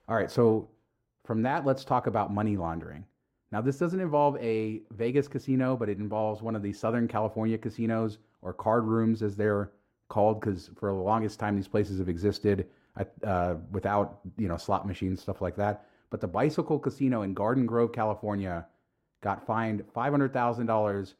All right, so from that, let's talk about money laundering. Now, this doesn't involve a Vegas casino, but it involves one of the Southern California casinos or card rooms, as they're called, because for the longest time these places have existed uh, without you know slot machines, stuff like that. But the bicycle casino in Garden Grove, California, got fined